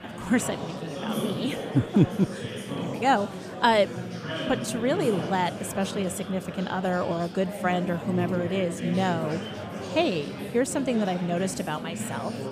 of course, I'm making about me. and here we go. Uh, but to really let especially a significant other or a good friend or whomever it is know, hey, here's something that I've noticed about myself